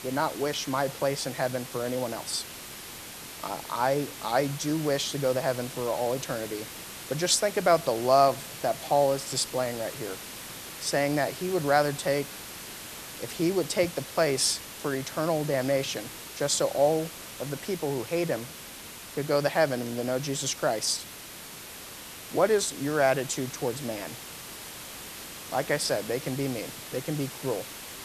would not wish my place in heaven for anyone else. Uh, I, I do wish to go to heaven for all eternity. But just think about the love that Paul is displaying right here, saying that he would rather take if he would take the place for eternal damnation just so all of the people who hate him could go to heaven and then know Jesus Christ. What is your attitude towards man? Like I said, they can be mean. They can be cruel.